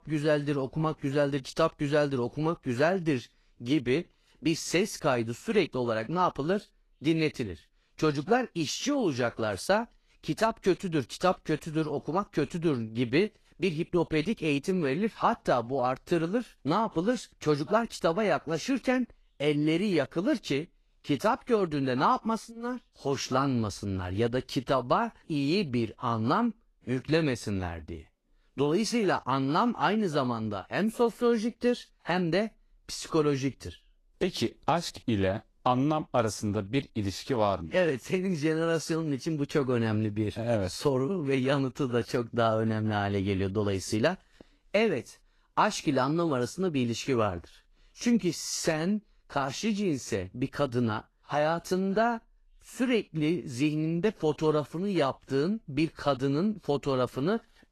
güzeldir, okumak güzeldir, kitap güzeldir, okumak güzeldir gibi bir ses kaydı sürekli olarak ne yapılır? Dinletilir. Çocuklar işçi olacaklarsa Kitap kötüdür, kitap kötüdür, okumak kötüdür gibi bir hipnopedik eğitim verilir hatta bu arttırılır. Ne yapılır? Çocuklar kitaba yaklaşırken elleri yakılır ki kitap gördüğünde ne yapmasınlar? Hoşlanmasınlar ya da kitaba iyi bir anlam yüklemesinler diye. Dolayısıyla anlam aynı zamanda hem sosyolojiktir hem de psikolojiktir. Peki aşk ile anlam arasında bir ilişki var mı? Evet senin jenerasyonun için bu çok önemli bir evet. soru ve yanıtı da çok daha önemli hale geliyor dolayısıyla. Evet aşk ile anlam arasında bir ilişki vardır. Çünkü sen karşı cinse bir kadına hayatında sürekli zihninde fotoğrafını yaptığın bir kadının fotoğrafını